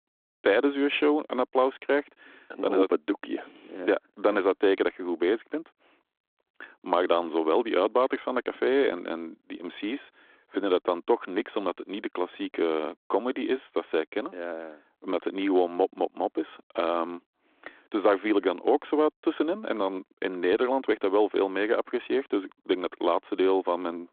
tijdens je show een applaus krijgt, dan een open doekje. is dat ja. ja, dan is dat teken dat je goed bezig bent. Maar dan zowel die uitbaters van de café en, en die MC's vinden dat dan toch niks, omdat het niet de klassieke comedy is, dat zij kennen. Yeah. Omdat het niet gewoon mop, mop, mop is. Um, dus daar viel ik dan ook wat tussenin. En dan in Nederland werd dat wel veel meer geapprecieerd. Dus ik denk dat het laatste deel van mijn